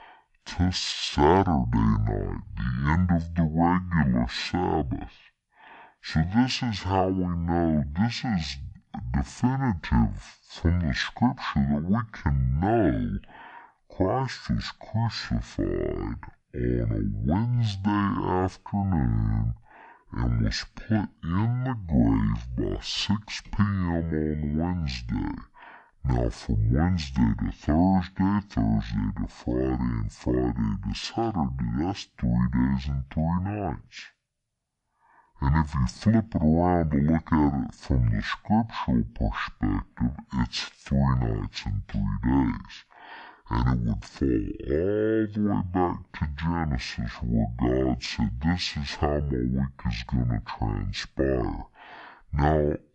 to Saturday night, the end of the regular sabbath. So this is how we know, this is definitive from the scripture that we can know, Christ was crucified on a Wednesday afternoon and was put in the grave by 6 p.m. on Wednesday. Now from Wednesday to Thursday, Thursday to Friday and Friday to Saturday, that's 3 days and 3 nights. And if you flip it around to look at it from the scriptural perspective, it's three nights and three days. And it would fall all the way back to Genesis where God said, this is how my week is going to transpire. Now,